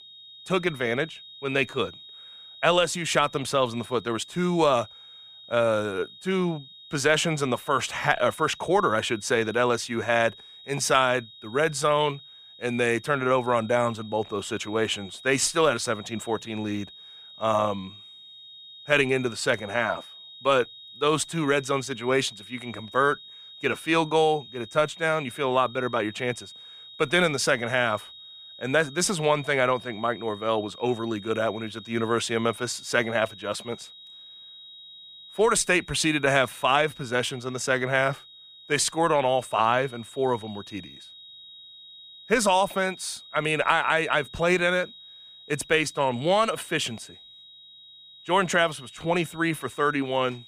took advantage when they could lsu shot themselves in the foot there was two, uh, uh, two possessions in the first, ha- first quarter i should say that lsu had inside the red zone and they turned it over on downs in both those situations. They still had a 17 14 lead um, heading into the second half. But those two red zone situations, if you can convert, get a field goal, get a touchdown, you feel a lot better about your chances. But then in the second half, and that, this is one thing I don't think Mike Norvell was overly good at when he was at the University of Memphis second half adjustments. Florida State proceeded to have five possessions in the second half. They scored on all five, and four of them were TDs. His offense, I mean, I, I, I've played in it. It's based on one efficiency. Jordan Travis was 23 for 31,